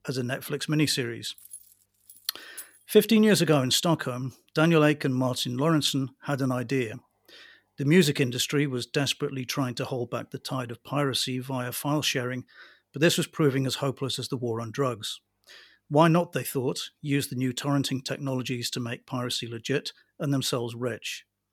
as a netflix miniseries Fifteen years ago in Stockholm, Daniel Ake and Martin Lawrenceon had an idea. The music industry was desperately trying to hold back the tide of piracy via file sharing, but this was proving as hopeless as the war on drugs. Why not, they thought, use the new torrenting technologies to make piracy legit and themselves rich?